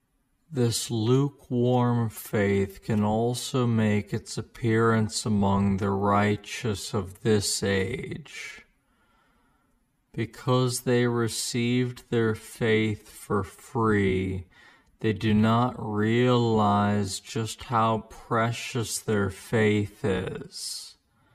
This lukewarm faith can also make its appearance among the righteous of this age. Because they received their faith for free, they do not realize just how precious their faith is.